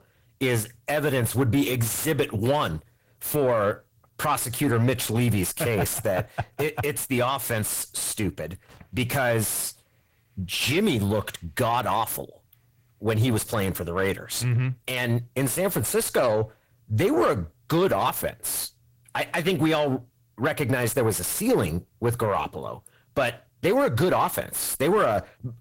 is evidence would be exhibit one for prosecutor Mitch Levy's case that it, it's the offense stupid. Because Jimmy looked god awful when he was playing for the Raiders. Mm-hmm. And in San Francisco, they were a good offense. I, I think we all recognize there was a ceiling with Garoppolo, but they were a good offense. They were a